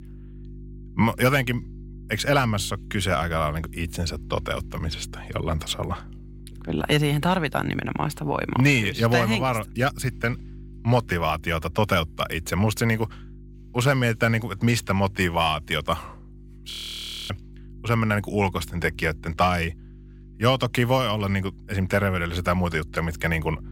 Jotenkin, eikö elämässä ole kyse aika lailla niin itsensä toteuttamisesta jollain tasolla? Kyllä, ja siihen tarvitaan nimenomaan sitä voimaa. Niin, Kyllä. ja, voimavaroja motivaatiota toteuttaa itse. Musta se niinku, usein mietitään, niinku, että mistä motivaatiota. Se semmoinen, usein näin niinku ulkoisten tekijöiden tai... Joo, toki voi olla niinku, esimerkiksi terveydellisiä tai muita juttuja, mitkä niinku,